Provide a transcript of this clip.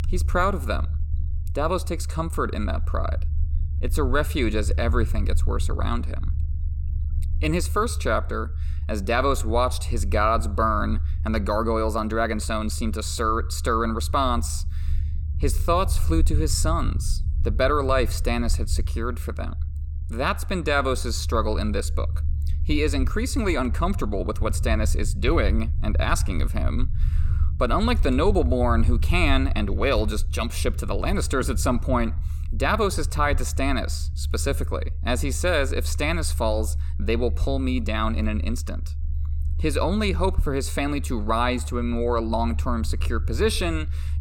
He's proud of them. Davos takes comfort in that pride. It's a refuge as everything gets worse around him. In his first chapter, as Davos watched his gods burn and the gargoyles on Dragonstone seemed to sir- stir in response, his thoughts flew to his sons, the better life Stannis had secured for them. That's been Davos' struggle in this book. He is increasingly uncomfortable with what Stannis is doing and asking of him. But unlike the nobleborn who can and will just jump ship to the Lannisters at some point, Davos is tied to Stannis specifically. As he says, if Stannis falls, they will pull me down in an instant. His only hope for his family to rise to a more long term secure position,